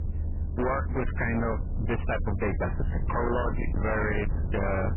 Work with kind of this type of data sets, like CoreLogic, Verisk, uh,